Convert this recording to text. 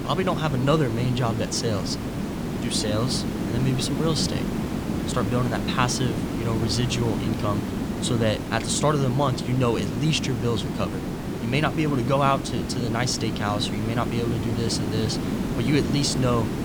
probably don't have another main job that sales, do sales, and then maybe some real estate, start building that passive, you know, residual income so that at the start of the month, you know, at least your bills are covered. You may not be able to go out to, to the nice steakhouse or you may not be able to do this and this, but you at least know